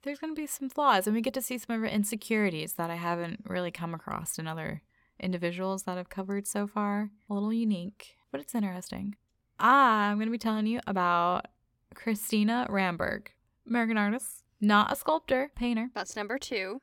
there's going to be some flaws and we get to see some of her insecurities that i haven't really come across in other individuals that i've covered so far a little unique but it's interesting ah i'm going to be telling you about christina ramberg American artist, not a sculptor, painter. That's number two.